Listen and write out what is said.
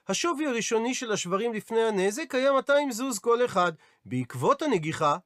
השווי הראשוני של השברים לפני הנזק היה 200 זוז כל אחד. בעקבות הנגיחה,